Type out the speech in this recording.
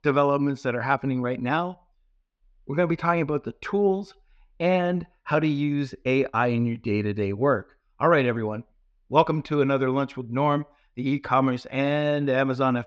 developments that are happening right now. We're going to be talking about the tools and how to use AI in your day to day work. All right, everyone, welcome to another Lunch with Norm, the e commerce and Amazon